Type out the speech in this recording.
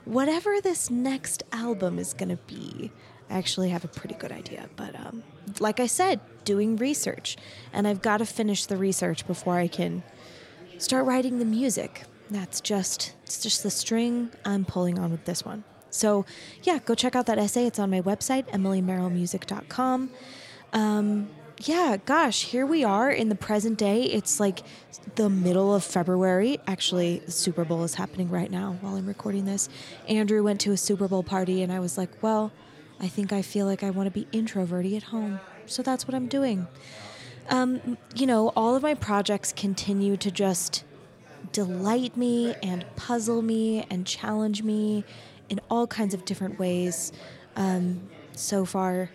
whatever this next album is gonna be, I actually have a pretty good idea. but um, like I said, doing research and I've got to finish the research before I can start writing the music that's just it's just the string I'm pulling on with this one so yeah go check out that essay it's on my website emilymerrillmusic.com um yeah gosh here we are in the present day it's like the middle of February actually the Super Bowl is happening right now while I'm recording this Andrew went to a Super Bowl party and I was like well I think I feel like I want to be introverted at home so that's what i'm doing um, you know all of my projects continue to just delight me and puzzle me and challenge me in all kinds of different ways um, so far